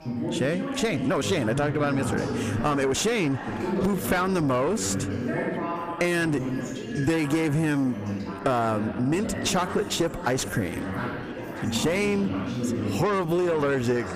Shay Shane. No, it was Shane. I talked about him yesterday. Um, it was Shane who found the most, and they gave him uh, mint chocolate chip ice cream, and Shane is horribly allergic